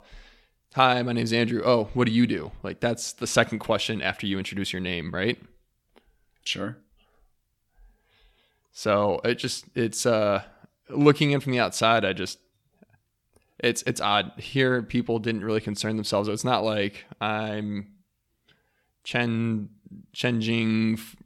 Hi, my name's Andrew. Oh, what do you do? Like that's the second question after you introduce your name, right? Sure. So it just it's uh looking in from the outside, I just it's, it's odd here. People didn't really concern themselves. It's not like I'm, chen, changing